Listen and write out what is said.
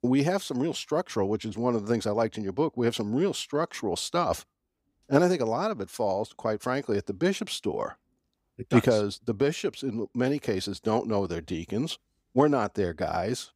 we have some real structural, which is one of the things I liked in your book. We have some real structural stuff. And I think a lot of it falls, quite frankly, at the bishop's door because the bishops, in many cases, don't know their deacons. We're not their guys.